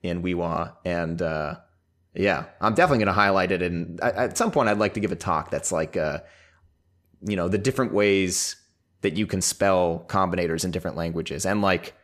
in Weewa, and uh, yeah, I'm definitely gonna highlight it and I, at some point, I'd like to give a talk that's like uh you know the different ways that you can spell combinators in different languages, and like